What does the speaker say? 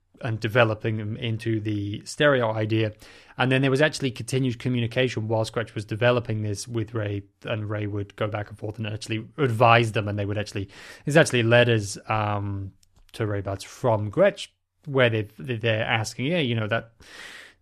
and developing them into the stereo idea and then there was actually continued communication whilst Gretsch was developing this with Ray and Ray would go back and forth and actually advise them and they would actually, there's actually letters um, to Ray Bats from Gretsch where they they're asking yeah you know that